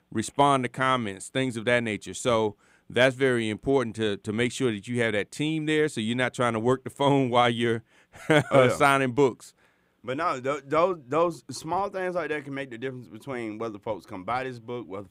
respond to comments things of that nature so that's very important to, to make sure that you have that team there so you're not trying to work the phone while you're oh, yeah. signing books but no, th- those those small things like that can make the difference between whether folks come buy this book,